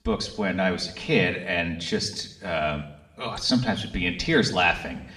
books when I was a kid, and just uh, ugh, sometimes would be in tears laughing.